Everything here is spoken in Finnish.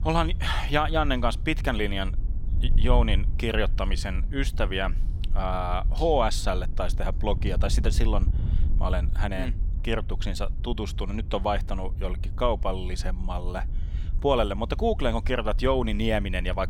ollaan Jannen kanssa pitkän linjan Jounin kirjoittamisen ystäviä HSL, tai tehdä blogia, tai sitten silloin mä olen hänen hmm. kirjoituksiinsa tutustunut, nyt on vaihtanut jollekin kaupallisemmalle puolelle, mutta Googleen kun kirjoitat Jouni Nieminen ja